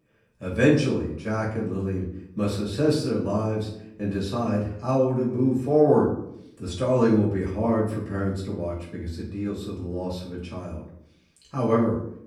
Eventually, Jack and Lily must assess their lives and decide how to move forward. The starling will be hard for parents to watch because it deals with the loss of a child. However,